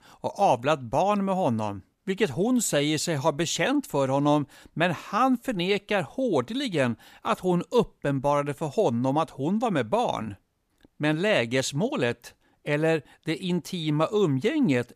och avlat barn med honom, vilket hon säger sig ha bekänt för honom men han förnekar hårdligen att hon uppenbarade för honom att hon var med barn. Men lägersmålet, eller det intima umgänget,